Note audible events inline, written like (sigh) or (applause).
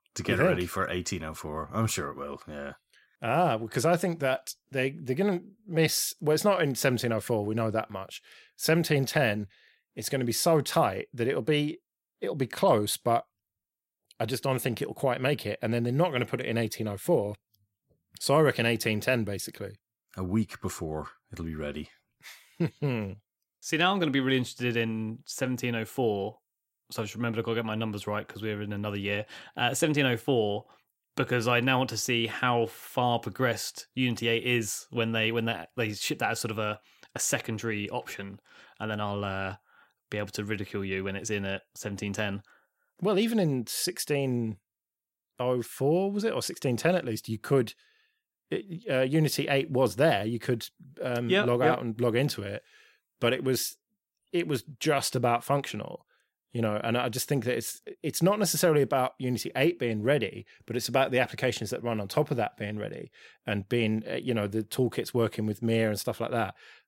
to get it it ready for 1804 i'm sure it will yeah ah because well, i think that they they're going to miss well it's not in 1704 we know that much 1710 it's going to be so tight that it'll be it'll be close but i just don't think it will quite make it and then they're not going to put it in 1804 so i reckon 1810 basically a week before it'll be ready (laughs) see now i'm going to be really interested in 1704 so i just remember to go get my numbers right because we're in another year uh, 1704 because i now want to see how far progressed unity 8 is when they when they, they ship that as sort of a, a secondary option and then i'll uh, be able to ridicule you when it's in at 1710 well even in 1604 was it or 1610 at least you could uh, Unity 8 was there you could um, yep, log yep. out and log into it but it was it was just about functional you know and I just think that it's it's not necessarily about Unity 8 being ready but it's about the applications that run on top of that being ready and being you know the toolkits working with mir and stuff like that